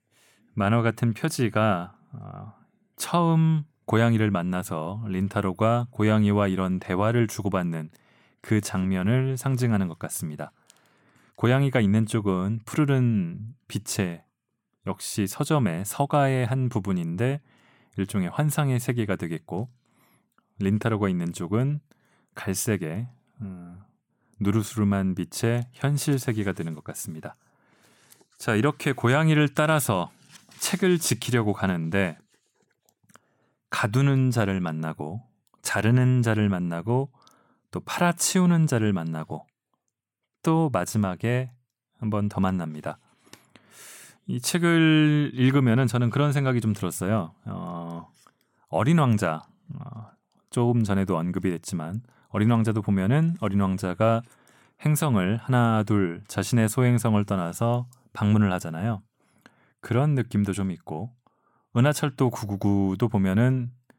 만화 같은 표지가 어, 처음 고양이를 만나서 린타로가 고양이와 이런 대화를 주고받는 그 장면을 상징하는 것 같습니다. 고양이가 있는 쪽은 푸르른 빛의 역시 서점의 서가의 한 부분인데 일종의 환상의 세계가 되겠고 린타로가 있는 쪽은 갈색의 음, 누르스름한 빛의 현실 세계가 되는 것 같습니다 자 이렇게 고양이를 따라서 책을 지키려고 가는데 가두는 자를 만나고 자르는 자를 만나고 또 팔아치우는 자를 만나고 또 마지막에 한번더 만납니다 이 책을 읽으면은 저는 그런 생각이 좀 들었어요. 어, 어린 왕자 어, 조금 전에도 언급이 됐지만 어린 왕자도 보면은 어린 왕자가 행성을 하나 둘 자신의 소행성을 떠나서 방문을 하잖아요. 그런 느낌도 좀 있고 은하철도 999도 보면은